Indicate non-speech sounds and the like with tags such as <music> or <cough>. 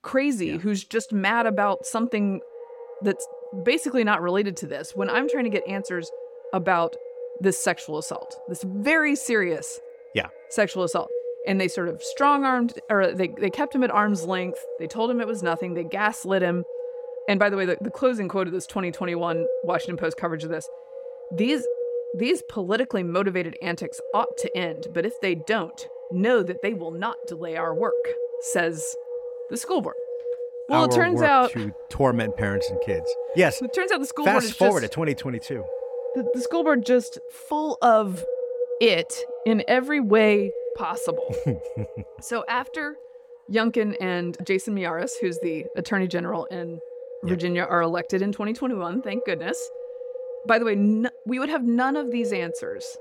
crazy yeah. who's just mad about something that's basically not related to this when i'm trying to get answers about this sexual assault this very serious yeah. sexual assault and they sort of strong-armed or they, they kept him at arm's length they told him it was nothing they gaslit him and by the way the, the closing quote of this 2021 washington post coverage of this these these politically motivated antics ought to end but if they don't Know that they will not delay our work, says the school board. Well, our it turns work out. To torment parents and kids. Yes. It turns out the school Fast board. Fast forward just, to 2022. The, the school board just full of it in every way possible. <laughs> so after Youngkin and Jason Miaris, who's the attorney general in Virginia, yeah. are elected in 2021, thank goodness. By the way, no, we would have none of these answers